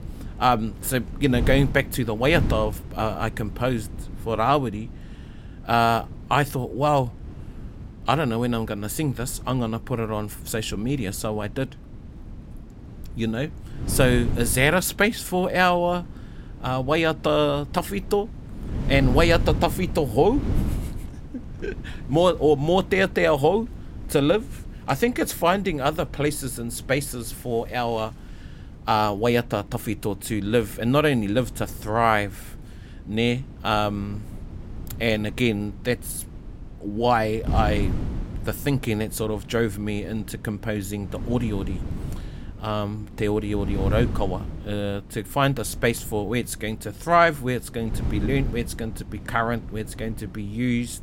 Um, so, you know, going back to the waiata of, uh, I composed for Rawiri, uh, I thought, well, I don't know when I'm going to sing this. I'm going to put it on social media. So I did. You know, So is there a space for our uh, wayata tafito and wayata tafito ho more or more te, te ho to live? I think it's finding other places and spaces for our uh, wayata tafito to live and not only live to thrive, ne? Um, And again, that's why I the thinking that sort of drove me into composing the audio. um, te ori ori o raukawa, uh, to find a space for where it's going to thrive, where it's going to be learned, where it's going to be current, where it's going to be